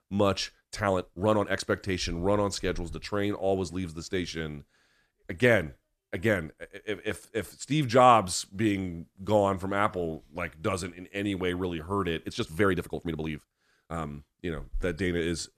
much talent run on expectation, run on schedules. The train always leaves the station. Again, Again, if if Steve Jobs being gone from Apple like doesn't in any way really hurt it, it's just very difficult for me to believe. Um, you know that Dana is